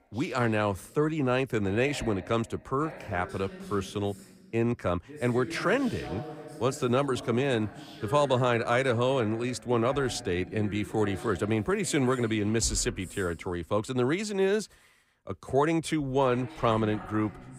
we are now 39th in the nation when it comes to per capita personal income. And we're trending, once the numbers come in, to fall behind Idaho and at least one other state and be 41st. I mean, pretty soon we're going to be in Mississippi territory, folks. And the reason is, according to one prominent group,